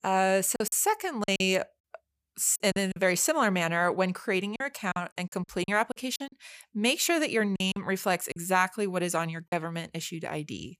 so, secondly, and in a very similar manner, when creating your account and completing your application, make sure that your name reflects exactly what is on your government issued ID.